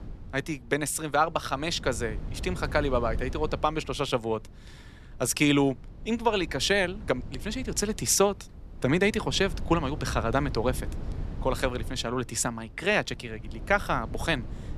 הייתי בן 24-5 כזה, אשתי מחכה לי בבית, הייתי רואה אותה פעם בשלושה שבועות. אז כאילו, אם כבר להיכשל, גם לפני שהייתי יוצא לטיסות, תמיד הייתי חושבת, כולם היו בחרדה מטורפת. כל החבר'ה לפני שעלו לטיסה, מה יקרה, עד לי ככה, בוחן,